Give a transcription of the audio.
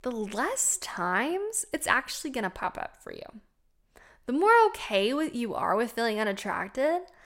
the less times it's actually going to pop up for you the more okay you are with feeling unattracted